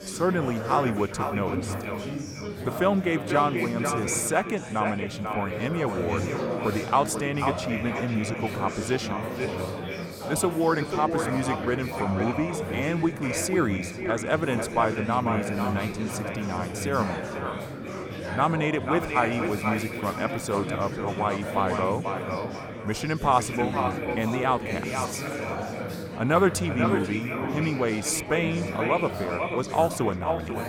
certainly Hollywood took notice. The film gave John Williams his second nomination for an Emmy Award for the Outstanding Achievement in Musical Composition. This award encompassed music written for movies and weekly series, as evidenced by the nominees in the 1969 ceremony. Nominated with Heidi was music from episodes of Hawaii Five O, Mission Impossible, and The Outcasts. Another TV movie, Hemingway's Spain A Love Affair, was also a nominee.